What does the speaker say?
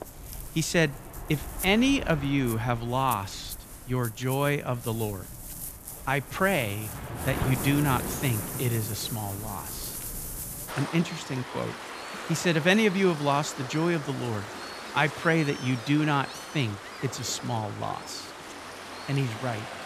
He said, If any of you have lost your joy of the Lord, I pray that you do not think it is a small loss. An interesting quote. He said, If any of you have lost the joy of the Lord, I pray that you do not think it's a small loss. And he's right.